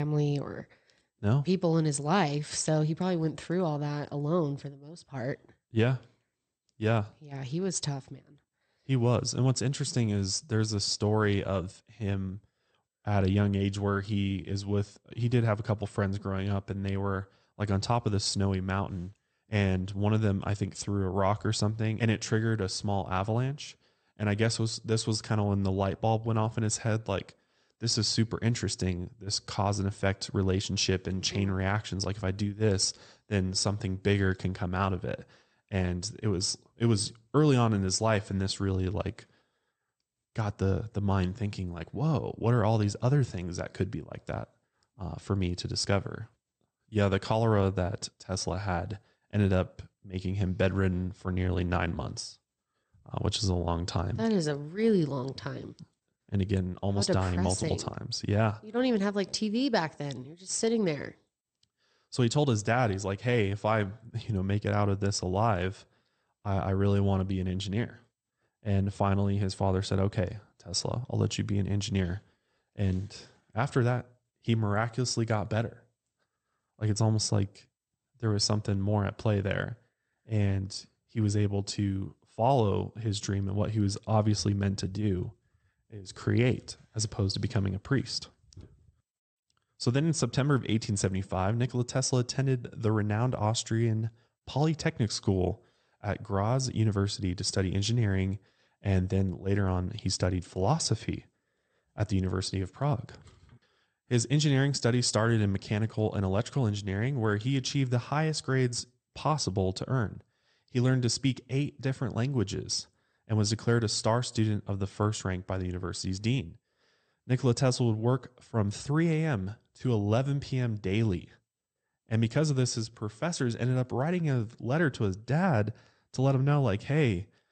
or no people in his life. So he probably went through all that alone for the most part. Yeah. Yeah. Yeah, he was tough, man he was and what's interesting is there's a story of him at a young age where he is with he did have a couple friends growing up and they were like on top of the snowy mountain and one of them i think threw a rock or something and it triggered a small avalanche and i guess was this was kind of when the light bulb went off in his head like this is super interesting this cause and effect relationship and chain reactions like if i do this then something bigger can come out of it and it was it was early on in his life and this really like got the the mind thinking like whoa what are all these other things that could be like that uh, for me to discover yeah the cholera that tesla had ended up making him bedridden for nearly nine months uh, which is a long time that is a really long time and again almost dying multiple times yeah you don't even have like tv back then you're just sitting there so he told his dad he's like hey if i you know make it out of this alive i, I really want to be an engineer and finally his father said okay tesla i'll let you be an engineer and after that he miraculously got better like it's almost like there was something more at play there and he was able to follow his dream and what he was obviously meant to do is create as opposed to becoming a priest so then in September of 1875, Nikola Tesla attended the renowned Austrian Polytechnic School at Graz University to study engineering. And then later on, he studied philosophy at the University of Prague. His engineering studies started in mechanical and electrical engineering, where he achieved the highest grades possible to earn. He learned to speak eight different languages and was declared a star student of the first rank by the university's dean. Nikola Tesla would work from 3 a.m. To 11 p.m. daily. And because of this, his professors ended up writing a letter to his dad to let him know, like, hey,